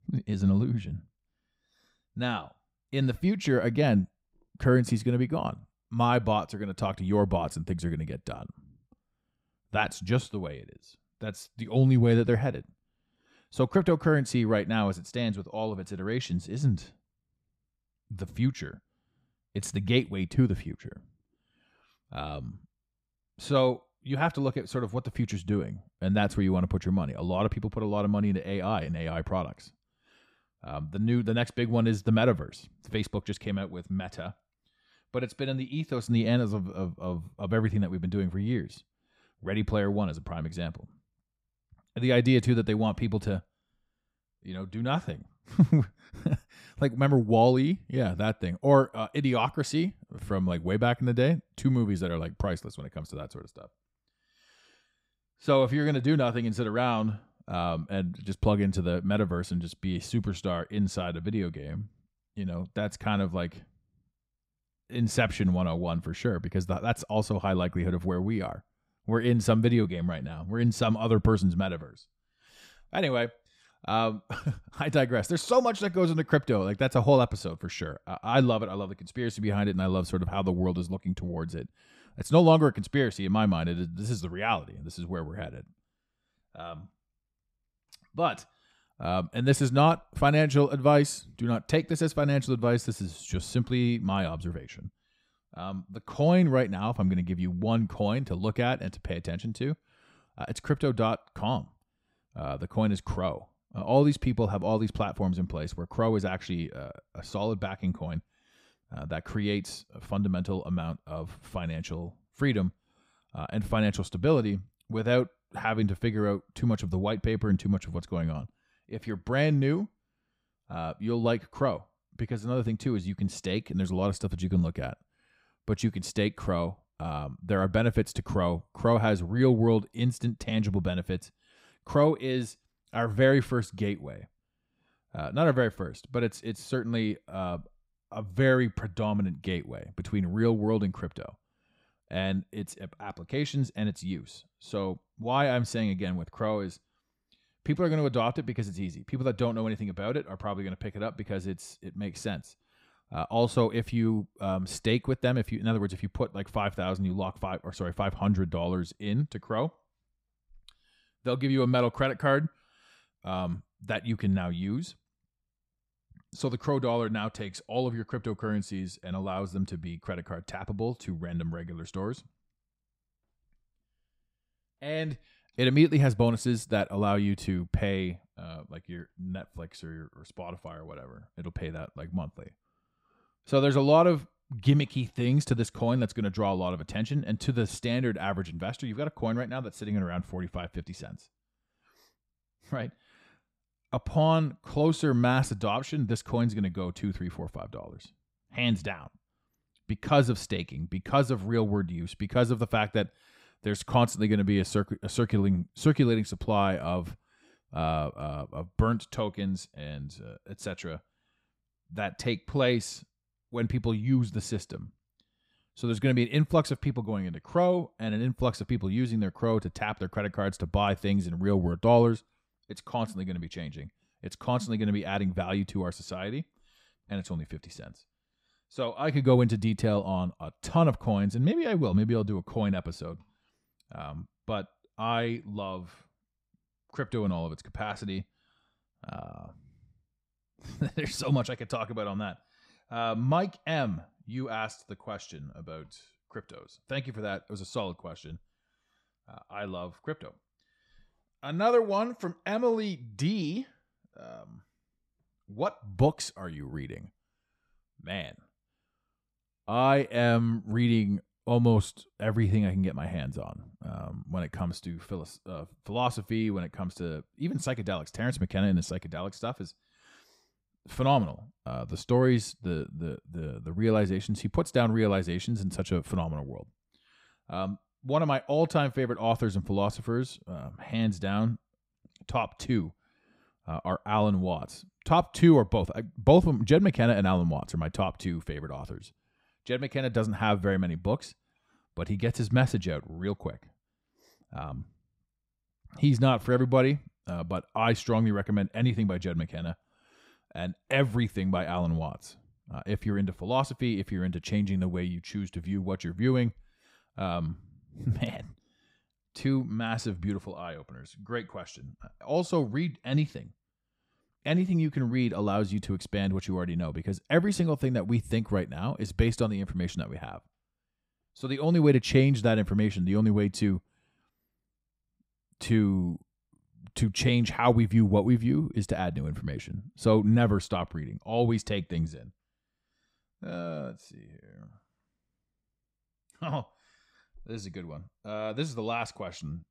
is an illusion. Now, in the future, again, currency is going to be gone. My bots are going to talk to your bots and things are going to get done. That's just the way it is. That's the only way that they're headed. So, cryptocurrency right now, as it stands with all of its iterations, isn't the future. It's the gateway to the future. Um, so you have to look at sort of what the future's doing, and that's where you want to put your money. A lot of people put a lot of money into AI and AI products. Um, the new, the next big one is the metaverse. Facebook just came out with Meta, but it's been in the ethos and the ends of of, of of everything that we've been doing for years. Ready Player One is a prime example. And the idea too that they want people to you know do nothing like remember wally yeah that thing or uh, idiocracy from like way back in the day two movies that are like priceless when it comes to that sort of stuff. So if you're gonna do nothing and sit around um, and just plug into the metaverse and just be a superstar inside a video game, you know that's kind of like inception 101 for sure because that's also high likelihood of where we are. We're in some video game right now. We're in some other person's metaverse. Anyway, um, I digress. There's so much that goes into crypto. Like, that's a whole episode for sure. I-, I love it. I love the conspiracy behind it. And I love sort of how the world is looking towards it. It's no longer a conspiracy in my mind. It is, this is the reality. And this is where we're headed. Um, but, um, and this is not financial advice. Do not take this as financial advice. This is just simply my observation. Um, the coin right now, if I'm going to give you one coin to look at and to pay attention to, uh, it's crypto.com. Uh, the coin is Crow. Uh, all these people have all these platforms in place where Crow is actually uh, a solid backing coin uh, that creates a fundamental amount of financial freedom uh, and financial stability without having to figure out too much of the white paper and too much of what's going on. If you're brand new, uh, you'll like Crow because another thing, too, is you can stake and there's a lot of stuff that you can look at. But you can stake Crow. Um, there are benefits to Crow. Crow has real world, instant, tangible benefits. Crow is our very first gateway. Uh, not our very first, but it's, it's certainly uh, a very predominant gateway between real world and crypto and its applications and its use. So, why I'm saying again with Crow is people are going to adopt it because it's easy. People that don't know anything about it are probably going to pick it up because it's, it makes sense. Uh, also, if you um, stake with them, if you in other words, if you put like five thousand, you lock five or sorry five hundred dollars in to Crow, they'll give you a metal credit card um, that you can now use. So the Crow dollar now takes all of your cryptocurrencies and allows them to be credit card tappable to random regular stores. And it immediately has bonuses that allow you to pay uh, like your Netflix or your or Spotify or whatever. It'll pay that like monthly. So there's a lot of gimmicky things to this coin that's gonna draw a lot of attention and to the standard average investor, you've got a coin right now that's sitting at around 45, 50 cents, right? Upon closer mass adoption, this coin's gonna go two, three, four, five dollars hands down, because of staking, because of real word use, because of the fact that there's constantly gonna be a, circ- a circulating, circulating supply of, uh, uh, of burnt tokens, and uh, et cetera, that take place when people use the system. So there's going to be an influx of people going into crow and an influx of people using their crow to tap their credit cards, to buy things in real world dollars. It's constantly going to be changing. It's constantly going to be adding value to our society. And it's only 50 cents. So I could go into detail on a ton of coins and maybe I will, maybe I'll do a coin episode. Um, but I love crypto and all of its capacity. Uh, there's so much I could talk about on that. Uh, mike m you asked the question about cryptos thank you for that it was a solid question uh, i love crypto another one from emily d um, what books are you reading man i am reading almost everything i can get my hands on um, when it comes to philo- uh, philosophy when it comes to even psychedelics terrence mckenna and the psychedelic stuff is phenomenal uh, the stories the, the the the realizations he puts down realizations in such a phenomenal world um, one of my all-time favorite authors and philosophers um, hands down top two uh, are alan watts top two are both I, both of them jed mckenna and alan watts are my top two favorite authors jed mckenna doesn't have very many books but he gets his message out real quick um, he's not for everybody uh, but i strongly recommend anything by jed mckenna and everything by Alan Watts. Uh, if you're into philosophy, if you're into changing the way you choose to view what you're viewing, um, man, two massive, beautiful eye openers. Great question. Also, read anything. Anything you can read allows you to expand what you already know because every single thing that we think right now is based on the information that we have. So, the only way to change that information, the only way to, to, to change how we view what we view is to add new information so never stop reading always take things in uh, let's see here oh this is a good one uh, this is the last question